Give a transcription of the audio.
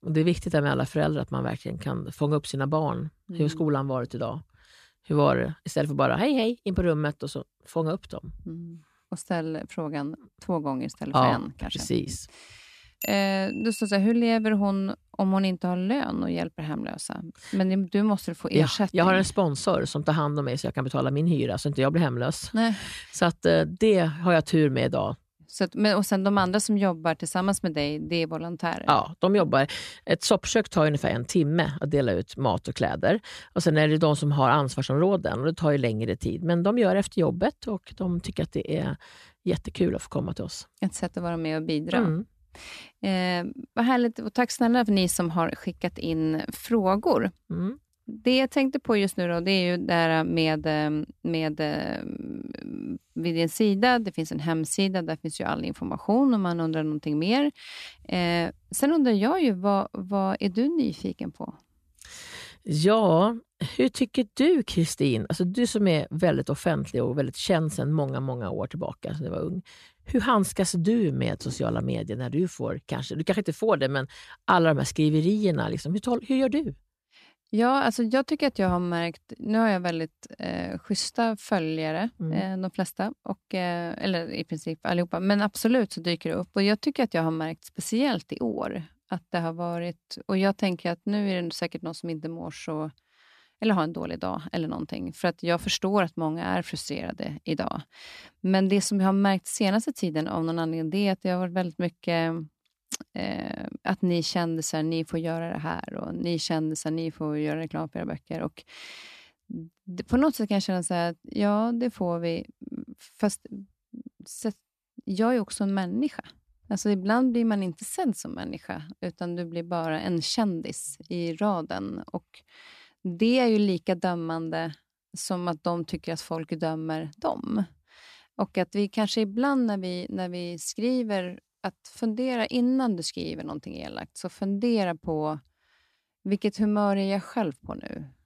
Och Det är viktigt det med alla föräldrar att man verkligen kan fånga upp sina barn. Mm. Hur skolan varit idag. Hur var det? Istället för bara hej, hej in på rummet och så fånga upp dem. Mm. och Ställ frågan två gånger istället för ja, en. Ja, precis. Du sa så hur lever hon om hon inte har lön och hjälper hemlösa? Men du måste få ersättning. Ja, jag har en sponsor som tar hand om mig så jag kan betala min hyra så inte jag blir hemlös. Nej. Så att eh, det har jag tur med idag. Så att, och sen de andra som jobbar tillsammans med dig, det är volontärer? Ja, de jobbar. Ett soppkök tar ungefär en timme att dela ut mat och kläder. Och sen är det de som har ansvarsområden och det tar ju längre tid. Men de gör efter jobbet och de tycker att det är jättekul att få komma till oss. Ett sätt att vara med och bidra. Mm. Eh, vad härligt, och tack snälla för ni som har skickat in frågor. Mm. Det jag tänkte på just nu då, det är ju det där med, med, med Vid din sida. Det finns en hemsida. Där finns ju all information om man undrar någonting mer. Eh, sen undrar jag ju vad, vad är du är nyfiken på. Ja, hur tycker du, Kristin? Alltså, du som är väldigt offentlig och väldigt känd sen många många år tillbaka. Alltså när jag var ung Hur handskas du med sociala medier när du får, kanske du kanske inte får det, men alla de här skriverierna. Liksom, hur, hur gör du? Ja, alltså jag tycker att jag har märkt... Nu har jag väldigt eh, schyssta följare, mm. eh, de flesta, och, eh, eller i princip allihopa, men absolut så dyker det upp. Och Jag tycker att jag har märkt speciellt i år att det har varit... och Jag tänker att nu är det säkert någon som inte mår så... Eller har en dålig dag eller någonting. för att jag förstår att många är frustrerade idag. Men det som jag har märkt senaste tiden av någon anledning är att det har varit väldigt mycket Eh, att ni kändisar, ni får göra det här. Och Ni kändisar, ni får göra reklam för era böcker. Och på något sätt kan jag känna så här att ja, det får vi. Fast så, jag är också en människa. Alltså Ibland blir man inte sedd som människa, utan du blir bara en kändis i raden. Och Det är ju lika dömande som att de tycker att folk dömer dem. Och att vi kanske ibland när vi, när vi skriver att fundera innan du skriver någonting elakt. Så fundera på vilket humör är jag själv på nu?